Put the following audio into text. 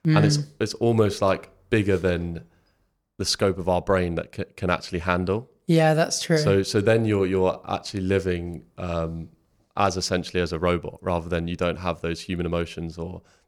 and it's it's almost like bigger than the scope of our brain that c- can actually handle. Yeah, that's true. So so then you're you're actually living um, as essentially as a robot, rather than you don't have those human emotions or